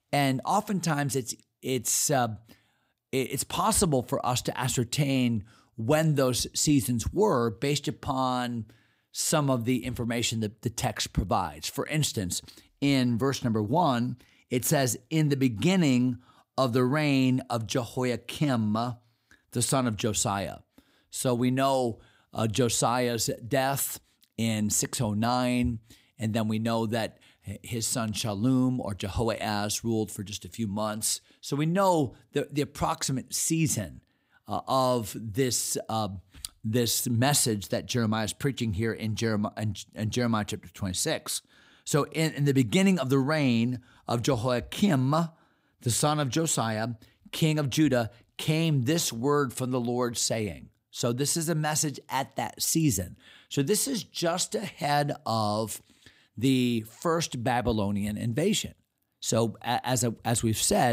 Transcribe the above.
And oftentimes, it's it's uh, it's possible for us to ascertain when those seasons were based upon some of the information that the text provides. For instance, in verse number one, it says, "In the beginning of the reign of Jehoiakim, the son of Josiah." So we know uh, Josiah's death in 609. And then we know that his son Shalom or Jehoiaz ruled for just a few months. So we know the, the approximate season uh, of this, uh, this message that Jeremiah is preaching here in Jeremiah, in, in Jeremiah chapter 26. So in, in the beginning of the reign of Jehoiakim, the son of Josiah, king of Judah, came this word from the Lord saying. So this is a message at that season. So this is just ahead of the first babylonian invasion so as, a, as we've